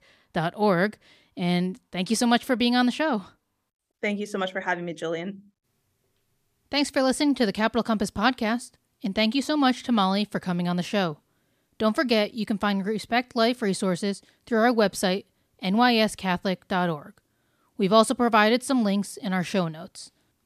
And thank you so much for being on the show. Thank you so much for having me, Jillian. Thanks for listening to the Capital Compass podcast. And thank you so much to Molly for coming on the show. Don't forget, you can find Respect Life resources through our website, nyscatholic.org. We've also provided some links in our show notes.